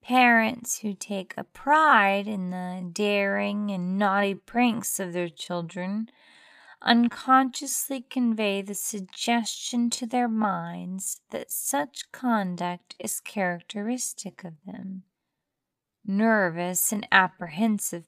Parents who take a pride in the daring and naughty pranks of their children unconsciously convey the suggestion to their minds that such conduct is characteristic of them. Nervous and